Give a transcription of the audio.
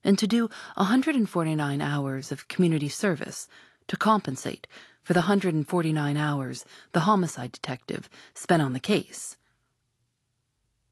and to do 149 hours of community service to compensate for the 149 hours the homicide detective spent on the case.